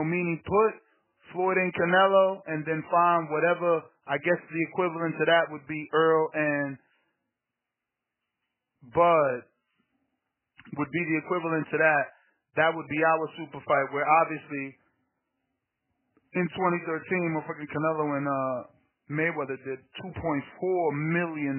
meaning put Floyd and Canelo and then find whatever. I guess the equivalent to that would be Earl and Bud would be the equivalent to that. That would be our super fight. Where obviously in 2013, my fucking Canelo and uh mayweather did 2.4 million